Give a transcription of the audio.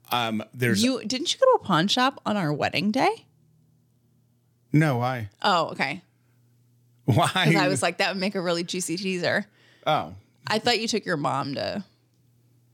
um there's you didn't you go to a pawn shop on our wedding day no i oh okay why because i was like that would make a really juicy teaser oh i thought you took your mom to